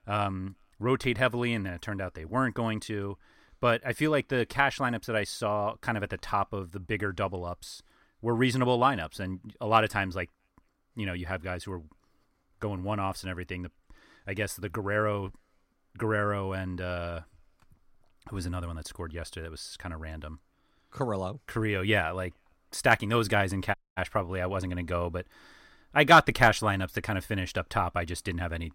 um rotate heavily and then it turned out they weren't going to but i feel like the cash lineups that i saw kind of at the top of the bigger double ups were reasonable lineups and a lot of times like you know you have guys who are going one-offs and everything the i guess the guerrero guerrero and uh it was another one that scored yesterday that was kind of random. Carrillo. Carrillo, yeah. Like stacking those guys in cash, probably I wasn't going to go, but I got the cash lineups that kind of finished up top. I just didn't have any